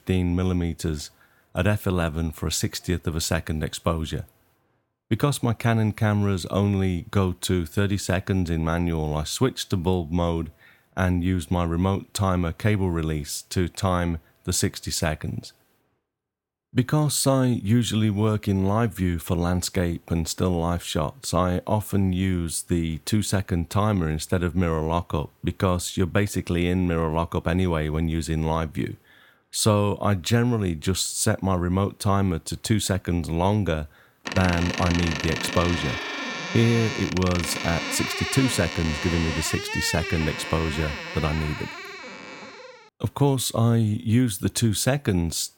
at 115 millimeters at f/11 for a sixtieth of a second exposure. Because my Canon cameras only go to 30 seconds in manual, I switched to bulb mode. And use my remote timer cable release to time the 60 seconds. Because I usually work in live view for landscape and still life shots, I often use the two second timer instead of mirror lockup because you're basically in mirror lockup anyway when using live view. So I generally just set my remote timer to two seconds longer than I need the exposure. Here it was at 62 seconds, giving me the 60 second exposure that I needed. Of course, I used the two seconds